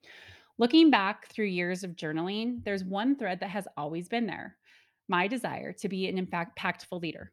Looking back through years of journaling, there's one thread that has always been there my desire to be an impact- impactful leader,